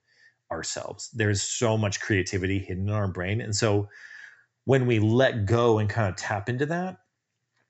ourselves. There's so much creativity hidden in our brain. And so when we let go and kind of tap into that,